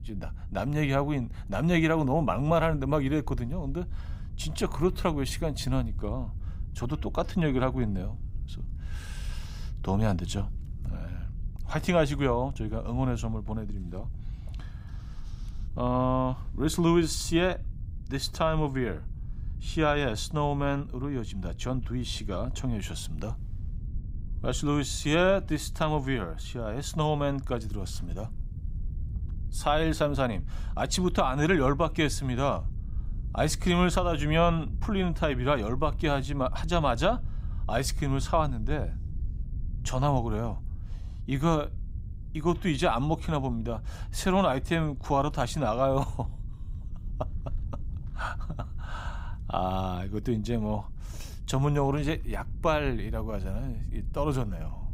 나, 남 얘기하고, 있, 남 얘기라고 너무 막말하는데 막 이랬거든요. 근데 진짜 그렇더라고요. 시간 지나니까, 저도 똑같은 얘기를 하고 있네요. 그래서. 도움이 안 되죠. 네. 화이팅 하시고요. 저희가 응원의 점을 보내드립니다. 레이스 어, 루이스의 'this time of year', 시야의 'snowman'으로 이어집니다. 전 두이 씨가 청해 주셨습니다. 레이스 루이스의 'this time of year', 시야의 'snowman'까지 들어왔습니다. 4134님, 아침부터 아내를 열 받게 했습니다. 아이스크림을 사다주면 풀리는 타입이라 열 받게 하자마자 아이스크림을 사왔는데 전화 먹으래요. 이거, 이것도 이제 안 먹히나 봅니다. 새로운 아이템 구하러 다시 나가요. 아, 이것도 이제 뭐, 전문용어로 이제 약발이라고 하잖아요. 떨어졌네요.